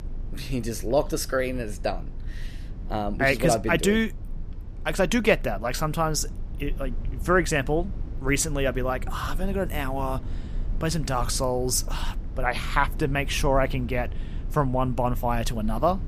you just lock the screen and it's done. Because um, right, I doing. do, because I do get that. Like sometimes, it, like for example, recently I'd be like, oh, I've only got an hour, play some Dark Souls, but I have to make sure I can get from one bonfire to another,